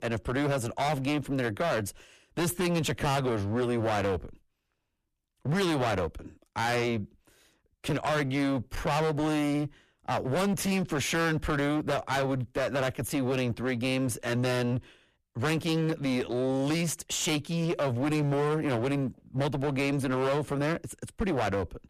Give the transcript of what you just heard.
and if purdue has an off game from their guards this thing in chicago is really wide open really wide open i can argue probably uh, one team for sure in purdue that i would that, that i could see winning three games and then Ranking the least shaky of winning more, you know, winning multiple games in a row from there. It's it's pretty wide open.